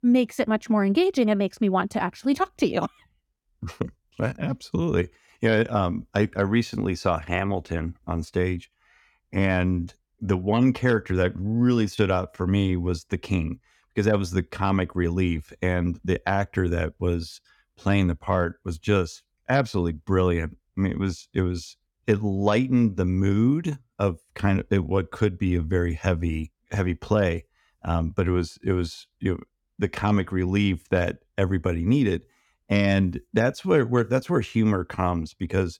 makes it much more engaging and makes me want to actually talk to you. absolutely. Yeah. Um, I, I recently saw Hamilton on stage. And the one character that really stood out for me was the king, because that was the comic relief. And the actor that was playing the part was just absolutely brilliant. I mean, it was, it was. It lightened the mood of kind of what could be a very heavy, heavy play. Um, but it was, it was you know, the comic relief that everybody needed. And that's where, where, that's where humor comes because